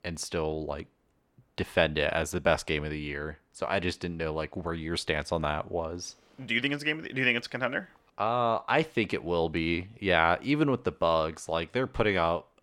and still like defend it as the best game of the year so i just didn't know like where your stance on that was do you think it's a game do you think it's a contender uh i think it will be yeah even with the bugs like they're putting out